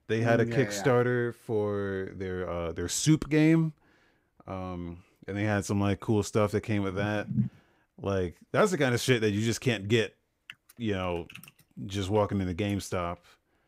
They had a yeah, Kickstarter yeah. for their uh their soup game, um and they had some like cool stuff that came with that. Like that's the kind of shit that you just can't get, you know. Just walking into GameStop.